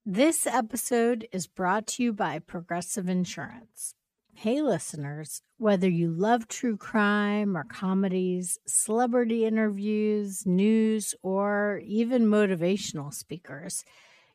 This episode is brought to you by Progressive Insurance. Hey, listeners, whether you love true crime or comedies, celebrity interviews, news, or even motivational speakers,